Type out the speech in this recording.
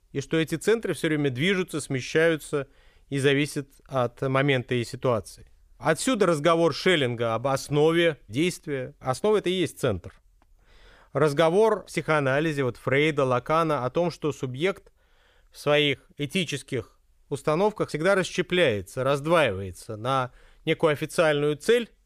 и что эти центры все время движутся, смещаются и зависят от момента и ситуации. Отсюда разговор Шеллинга об основе действия. Основа это и есть центр. Разговор в психоанализе вот Фрейда, Лакана о том, что субъект в своих этических установках всегда расщепляется, раздваивается на некую официальную цель.